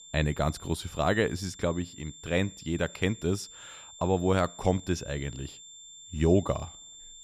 eine ganz große Frage. Es ist, glaube ich, im Trend, jeder kennt es, aber woher kommt es eigentlich? Yoga.